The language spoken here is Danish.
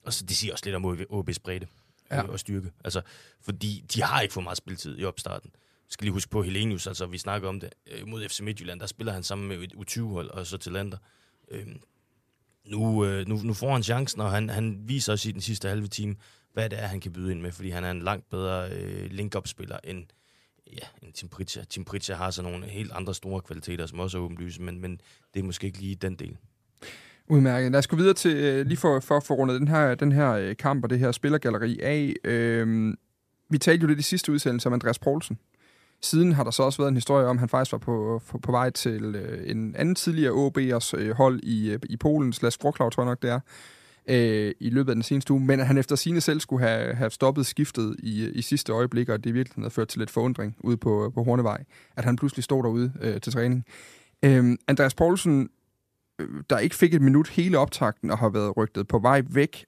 og så de siger også lidt om OB's bredde ja. og styrke. Altså, fordi de har ikke fået meget spiltid i opstarten. Vi skal lige huske på Helenius, altså vi snakker om det. Mod FC Midtjylland, der spiller han sammen med et U20-hold og så til andre. Øhm, nu, nu, nu får han chancen, og han, han viser os i den sidste halve time, hvad det er, han kan byde ind med, fordi han er en langt bedre øh, link-up-spiller end, ja, en Tim Pritza. Tim Pritza har så nogle helt andre store kvaliteter, som også er åbenlyse, men, men, det er måske ikke lige den del. Udmærket. Lad os gå videre til, lige for, for at få den her, den her kamp og det her spillergalleri af. vi talte jo lidt i sidste udsendelse om Andreas Poulsen, Siden har der så også været en historie om, at han faktisk var på, på, på vej til øh, en anden tidligere OBers øh, hold i, øh, i Polen, Slash Froklav tror jeg nok det er, øh, i løbet af den seneste uge. Men at han efter sine selv skulle have, have stoppet skiftet i, i sidste øjeblik, og det virkelig havde ført til lidt forundring ude på, øh, på Hornevej. At han pludselig står derude øh, til træning. Øh, Andreas Poulsen, der ikke fik et minut hele optagten og har været rygtet på vej væk,